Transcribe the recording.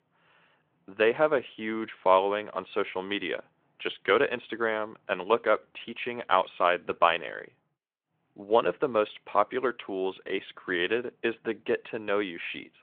they have a huge following on social media just go to instagram and look up teaching outside the binary one of the most popular tools ACE created is the Get to Know You sheet.